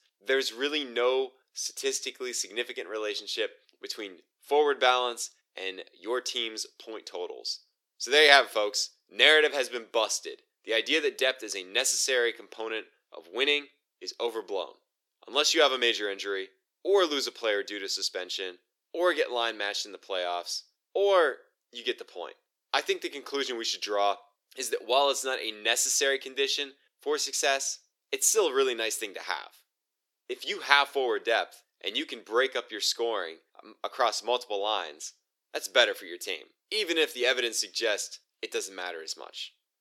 There's really no statistically significant relationship between forward balance and your team's point totals. So there you have it, folks. Narrative has been busted. The idea that depth is a necessary component of winning is overblown. Unless you have a major injury, or lose a player due to suspension, or get line matched in the playoffs, or you get the point. I think the conclusion we should draw is that while it's not a necessary condition for success, it's still a really nice thing to have. If you have forward depth and you can break up your scoring across multiple lines, that's better for your team, even if the evidence suggests it doesn't matter as much.